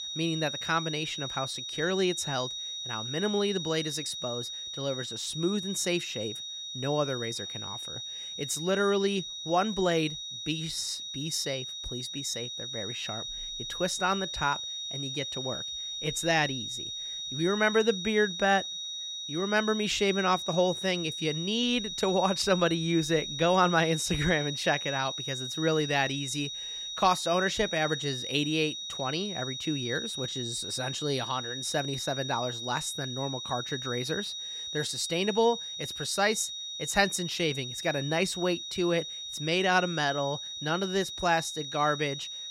meaning that the combination of how securely it's held and how minimally the blade is exposed delivers a smooth and safe shave no other razor can offer. It's literally one blade. Be, be safe. Please be safe. They're very sharp. You twist on the top and you get to work. It's that easy. You remember the beard bet? you remember me shaving off the whole thing if you need to watch somebody use it go on my instagram and check it out because it's really that easy cost ownership averages $88.20 every two years which is essentially $177 less than normal cartridge razors they're sustainable it's precise it's Henson shaving it's got a nice weight to it it's made out of metal none of this plastic garbage